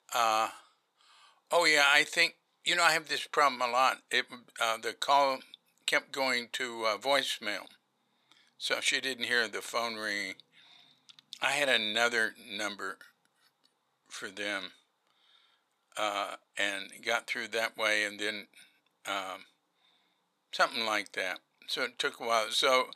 Uh, oh, yeah, I think, you know, I have this problem a lot. It, uh, the call kept going to uh, voicemail. So she didn't hear the phone ring. I had another number for them. Uh, and got through that way, and then uh, something like that. So it took a while. So